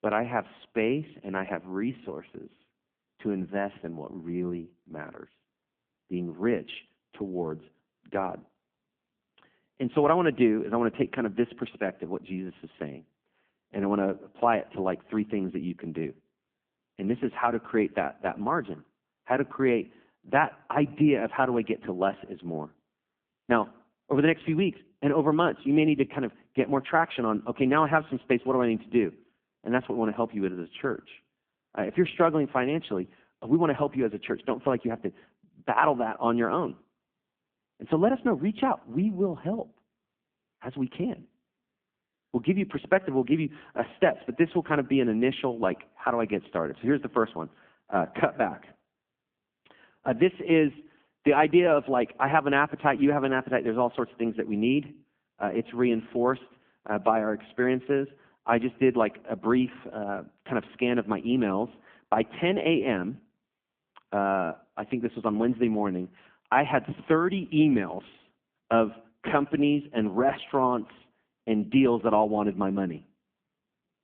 but I have space and I have resources to invest in what really matters being rich towards God. And so what I want to do is I want to take kind of this perspective what Jesus is saying and I want to apply it to like three things that you can do. And this is how to create that that margin, how to create that idea of how do I get to less is more. Now, over the next few weeks and over months, you may need to kind of get more traction on, okay, now I have some space, what do I need to do? And that's what we want to help you with as a church. Uh, if you're struggling financially, we want to help you as a church. Don't feel like you have to battle that on your own. And so let us know, reach out. We will help as we can. We'll give you perspective, we'll give you uh, steps, but this will kind of be an initial, like, how do I get started? So here's the first one uh, cut back. Uh, this is the idea of, like, I have an appetite, you have an appetite, there's all sorts of things that we need. Uh, it's reinforced uh, by our experiences. I just did like a brief uh, kind of scan of my emails. By 10 a.m., uh, I think this was on Wednesday morning. I had 30 emails of companies and restaurants and deals that all wanted my money.